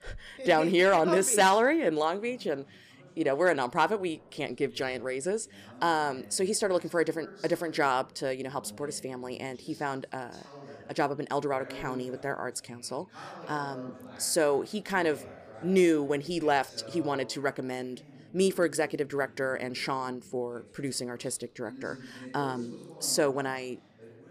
down here on this Beach. salary in Long Beach, and you know we're a nonprofit, we can't give giant raises. Um, so he started looking for a different a different job to you know help support his family, and he found uh, a job up in El Dorado County with their Arts Council. Um, so he kind of knew when he left, he wanted to recommend me for executive director and Sean for producing artistic director. Um, so when I